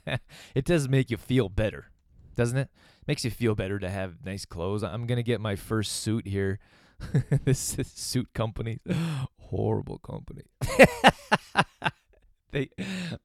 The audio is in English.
it does make you feel better, doesn't it? it? Makes you feel better to have nice clothes. I'm gonna get my first suit here. this suit company. Horrible company. they,